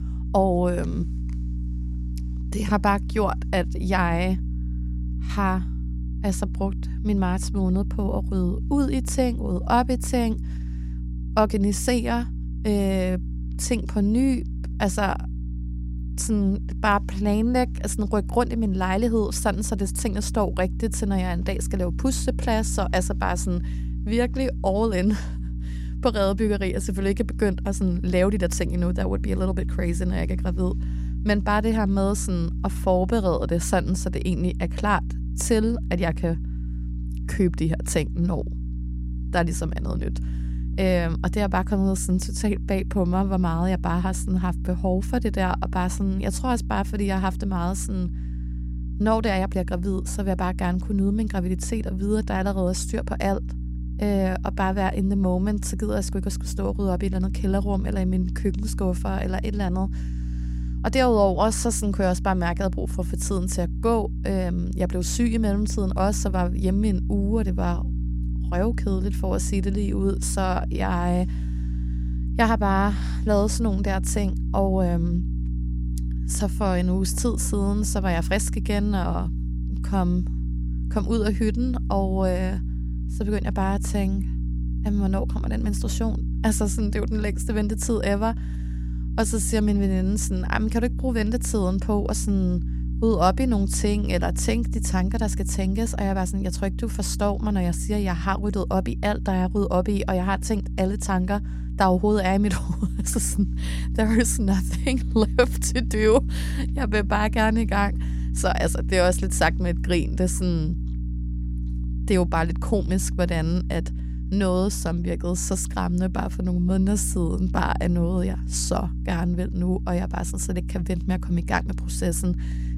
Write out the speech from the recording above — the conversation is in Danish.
Og øh, det har bare gjort, at jeg har altså brugt min marts måned på at rydde ud i ting, rydde op i ting, organisere øh, ting på ny, altså sådan bare planlægge, altså rykke rundt i min lejlighed, sådan så det er står rigtigt til, når jeg en dag skal lave pusseplads, og altså bare sådan virkelig all in på redebyggeri, og selvfølgelig ikke begyndt at sådan, lave de der ting endnu, that would be a little bit crazy, når jeg ikke er gravid, men bare det her med sådan, at forberede det sådan, så det egentlig er klart til, at jeg kan købe de her ting, når der er ligesom andet nyt. Øhm, og det har bare kommet sådan totalt bag på mig, hvor meget jeg bare har sådan haft behov for det der. Og bare sådan, jeg tror også bare, fordi jeg har haft det meget sådan, når det er, at jeg bliver gravid, så vil jeg bare gerne kunne nyde min graviditet og vide, at der er allerede er styr på alt. Øh, og bare være in the moment, så gider jeg sgu ikke at skulle stå og rydde op i et eller andet kælderrum, eller i min køkkenskuffer, eller et eller andet. Og derudover også, så sådan, kunne jeg også bare mærke, at jeg havde brug for at få tiden til at gå. Øhm, jeg blev syg i mellemtiden også, så og var hjemme en uge, og det var røvkedeligt for at sige det lige ud. Så jeg, jeg har bare lavet sådan nogle der ting. Og øhm, så for en uges tid siden, så var jeg frisk igen og kom, kom ud af hytten. Og øh, så begyndte jeg bare at tænke, at hvornår kommer den menstruation? Altså sådan, det er jo den længste ventetid, ever. Og så siger min veninde sådan, kan du ikke bruge ventetiden på at sådan rydde op i nogle ting, eller tænke de tanker, der skal tænkes? Og jeg var sådan, jeg tror ikke, du forstår mig, når jeg siger, at jeg har ryddet op i alt, der er ryddet op i, og jeg har tænkt alle tanker, der overhovedet er i mit hoved. Så sådan, there is nothing left to do. Jeg vil bare gerne i gang. Så altså, det er også lidt sagt med et grin. Det er, sådan, det er jo bare lidt komisk, hvordan at noget, som virkede så skræmmende bare for nogle måneder siden, bare er noget, jeg så gerne vil nu, og jeg bare sådan set så ikke kan vente med at komme i gang med processen,